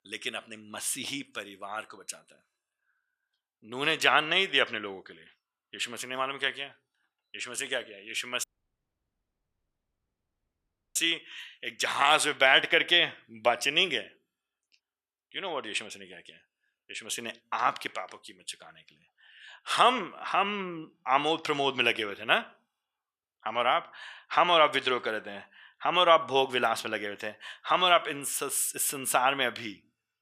लेकिन अपने मसीही परिवार को बचाता है नूह ने जान नहीं दी अपने लोगों के लिए यीशु मसीह ने मालूम क्या किया मसीह क्या किया यशु मसीह एक जहाज में बैठ करके बच नहीं गए नो वो यशु मसीह ने क्या किया यशु मसीह ने आपके पापों कीमत चुकाने के लिए हम हम आमोद प्रमोद में लगे हुए थे ना हम और आप हम और आप विद्रोह करे थे हैं। हम और आप भोग विलास में लगे हुए थे हम और आप इन सस, इस संसार में अभी